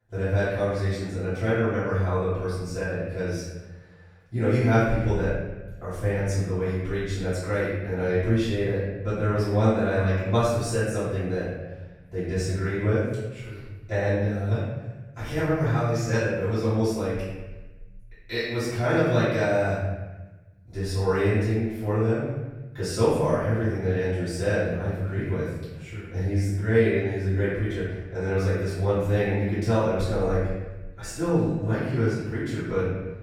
that i've had conversations and i'm trying to remember how the person said it cuz you know you have people that are fans of the way you preach and that's great and i appreciate it but there was one that i like must have said something that they disagreed with sure and uh i can't remember how they said it but it was almost like it was kind of like uh, disorienting for them because so far, everything that Andrew said, I've agreed with. Sure. And he's great and he's a great preacher. And then it was like this one thing, and you could tell that it was kind of like, I still like you as a preacher, but